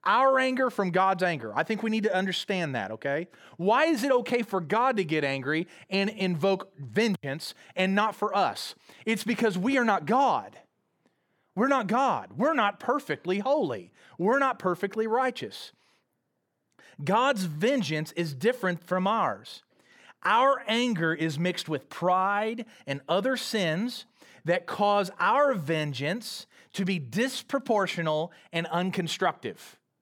our anger from God's anger. I think we need to understand that, okay? Why is it okay for God to get angry and invoke vengeance and not for us? It's because we are not God. We're not God. We're not perfectly holy. We're not perfectly righteous. God's vengeance is different from ours. Our anger is mixed with pride and other sins that cause our vengeance to be disproportional and unconstructive.